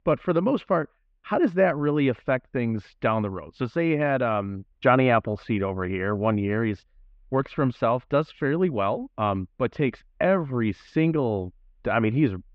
But for the most part. How does that really affect things down the road? So, say you had um, Johnny Appleseed over here. One year, he's works for himself, does fairly well, um, but takes every single. I mean, he's